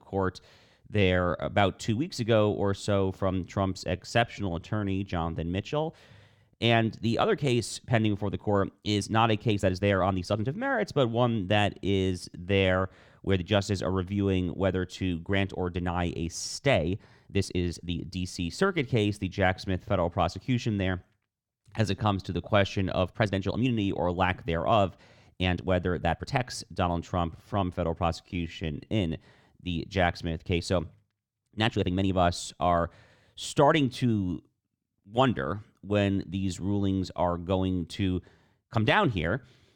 court there about two weeks ago or so from trump's exceptional attorney jonathan mitchell and the other case pending before the court is not a case that is there on the substantive merits, but one that is there where the justices are reviewing whether to grant or deny a stay. This is the DC Circuit case, the Jack Smith federal prosecution, there, as it comes to the question of presidential immunity or lack thereof, and whether that protects Donald Trump from federal prosecution in the Jack Smith case. So, naturally, I think many of us are starting to. Wonder when these rulings are going to come down here.